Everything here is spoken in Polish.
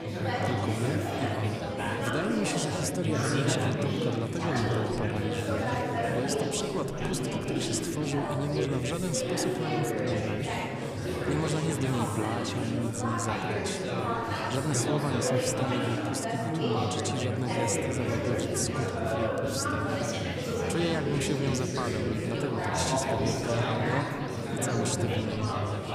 Tylko my i ona. Wydaje mi się, że historia Agnieszki i Tomka dlatego mnie tak paraliżuje, bo jest to przykład pustki, który się stworzył i nie można w żaden sposób na nią wpłynąć. Nie można nic do niej wlać ani nic z niej zabrać. Żadne słowa nie są w stanie tej pustki wytłumaczyć i żadne gesty załagodzić skutków jej powstania. Czuję, jakbym się w nią zapadał i dlatego tak ściska mnie w gardle i cały sztywnieje.